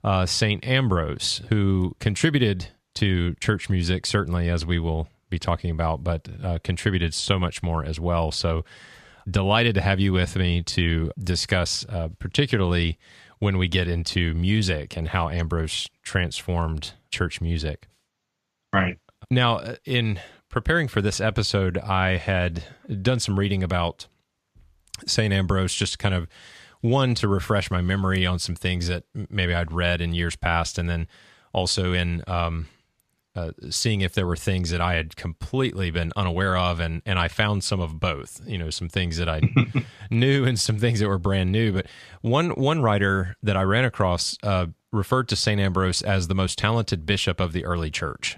uh, Saint Ambrose, who contributed to church music certainly, as we will. Be talking about, but uh, contributed so much more as well. So delighted to have you with me to discuss, uh, particularly when we get into music and how Ambrose transformed church music. Right now, in preparing for this episode, I had done some reading about Saint Ambrose, just kind of one to refresh my memory on some things that maybe I'd read in years past, and then also in. Um, uh, seeing if there were things that I had completely been unaware of. And, and I found some of both, you know, some things that I knew and some things that were brand new, but one, one writer that I ran across, uh, referred to St. Ambrose as the most talented Bishop of the early church.